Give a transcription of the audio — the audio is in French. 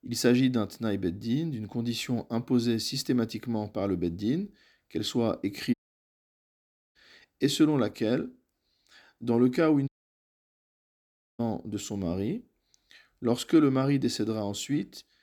Il s'agit d'un Tnaï Beddine, d'une condition imposée systématiquement par le Beddin, qu'elle soit écrite et selon laquelle, dans le cas où une vivant de son mari, lorsque le mari décédera ensuite,